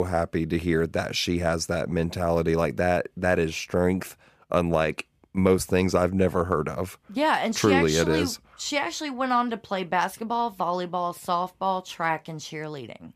happy to hear that she has that mentality like that. That is strength unlike most things i've never heard of yeah and she truly actually, it is she actually went on to play basketball volleyball softball track and cheerleading